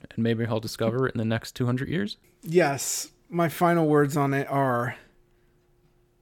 and maybe he'll discover it in the next 200 years. Yes, my final words on it are